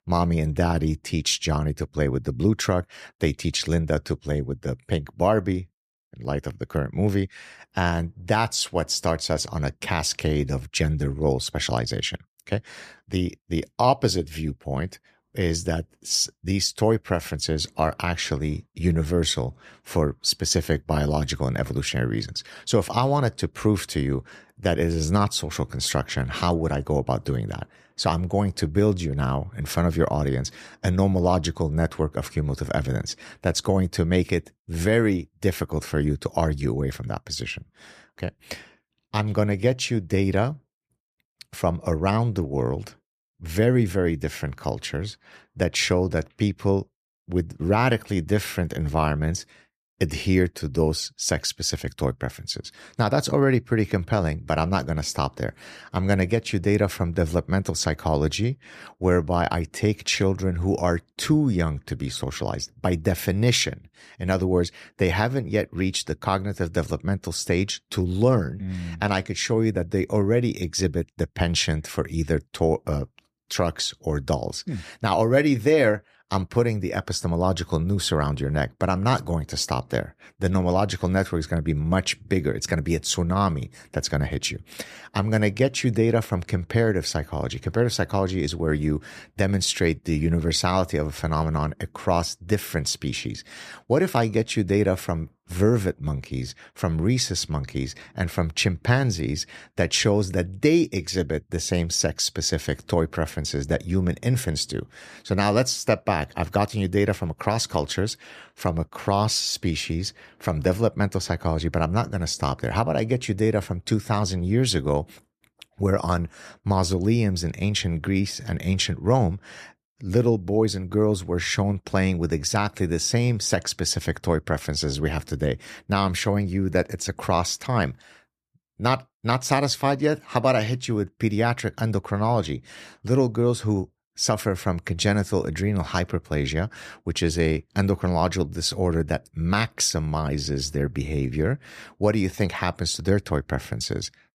Mommy and daddy teach Johnny to play with the blue truck. They teach Linda to play with the pink Barbie in light of the current movie. And that's what starts us on a cascade of gender role specialization. Okay. The, the opposite viewpoint. Is that these toy preferences are actually universal for specific biological and evolutionary reasons. So if I wanted to prove to you that it is not social construction, how would I go about doing that? So I'm going to build you now in front of your audience, a nomological network of cumulative evidence that's going to make it very difficult for you to argue away from that position. Okay. I'm going to get you data from around the world very very different cultures that show that people with radically different environments adhere to those sex specific toy preferences now that's already pretty compelling but i'm not going to stop there i'm going to get you data from developmental psychology whereby i take children who are too young to be socialized by definition in other words they haven't yet reached the cognitive developmental stage to learn mm. and i could show you that they already exhibit the penchant for either toy uh, Trucks or dolls. Yeah. Now already there. I'm putting the epistemological noose around your neck, but I'm not going to stop there. The nomological network is going to be much bigger. It's going to be a tsunami that's going to hit you. I'm going to get you data from comparative psychology. Comparative psychology is where you demonstrate the universality of a phenomenon across different species. What if I get you data from vervet monkeys, from rhesus monkeys, and from chimpanzees that shows that they exhibit the same sex specific toy preferences that human infants do? So now let's step back. I've gotten you data from across cultures from across species from developmental psychology but I'm not going to stop there how about I get you data from 2000 years ago where on mausoleums in ancient Greece and ancient Rome little boys and girls were shown playing with exactly the same sex specific toy preferences we have today now I'm showing you that it's across time not not satisfied yet how about I hit you with pediatric endocrinology little girls who suffer from congenital adrenal hyperplasia, which is a endocrinological disorder that maximizes their behavior. What do you think happens to their toy preferences?